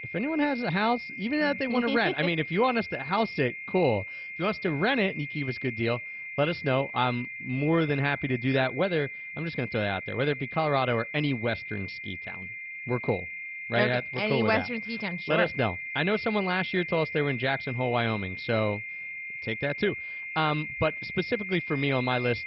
if anyone has a house, even that they want to rent. I mean, if you want us to house it, cool. If you want us to rent it and you can give us a good deal, let us know. I'm more than happy to do that. Whether I'm just gonna throw that out there, whether it be Colorado or any western ski town, we're cool. Right? Okay. Have, we're any cool western that. ski town, sure. Let us know. I know someone last year told us they were in Jackson Hole, Wyoming, so Take that too. Um, but specifically for me on my list,